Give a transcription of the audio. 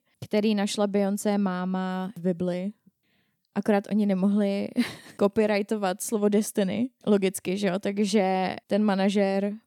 který našla Beyoncé máma v Bibli. Akorát oni nemohli copyrightovat slovo Destiny, logicky, že jo? Takže ten manažer